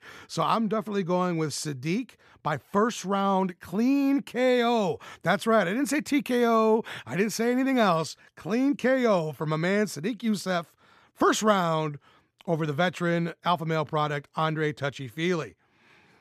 So I'm definitely going with Sadiq by first round clean KO. That's right. I didn't say TKO. I didn't say anything else. Clean KO from a man Sadiq Youssef, first round. Over the veteran alpha male product Andre Touchy Feely,